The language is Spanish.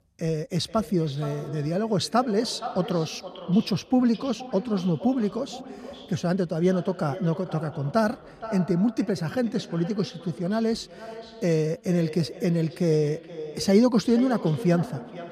eh, espacios de, de diálogo estables, otros muchos públicos, otros no públicos, que solamente todavía no toca, no co- toca contar, entre múltiples agentes políticos institucionales, eh, en, en el que se ha ido construyendo una confianza.